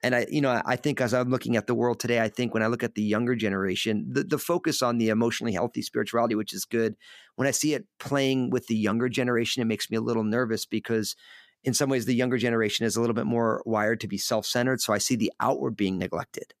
and I, you know, I think as I'm looking at the world today, I think when I look at the younger generation, the, the focus on the emotionally healthy spirituality, which is good, when I see it playing with the younger generation, it makes me a little nervous because, in some ways, the younger generation is a little bit more wired to be self-centered. So I see the outward being neglected